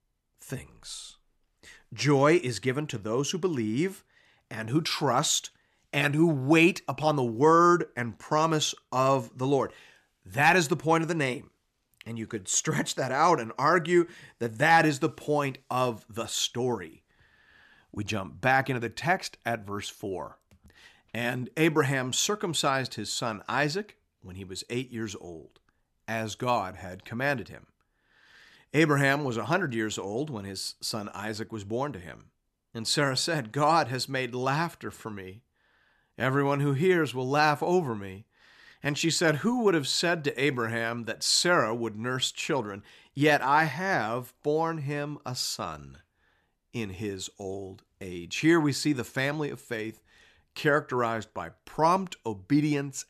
things. Joy is given to those who believe and who trust and who wait upon the word and promise of the Lord. That is the point of the name. And you could stretch that out and argue that that is the point of the story. We jump back into the text at verse 4. And Abraham circumcised his son Isaac when he was eight years old, as God had commanded him. Abraham was 100 years old when his son Isaac was born to him. And Sarah said, God has made laughter for me. Everyone who hears will laugh over me. And she said, Who would have said to Abraham that Sarah would nurse children? Yet I have borne him a son in his old age. Here we see the family of faith characterized by prompt obedience